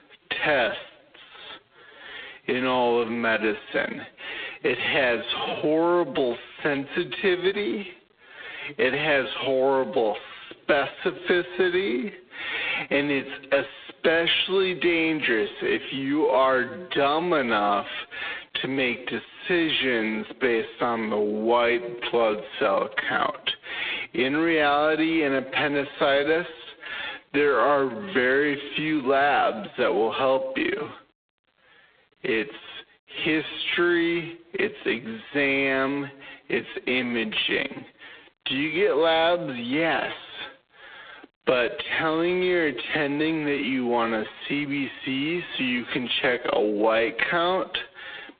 tests in all of medicine, it has horrible sensitivity. It has horrible specificity, and it's especially dangerous if you are dumb enough to make decisions based on the white blood cell count. In reality, in appendicitis, there are very few labs that will help you. It's history, it's exam, it's imaging. Do you get labs? Yes. But telling your attending that you want a CBC so you can check a white count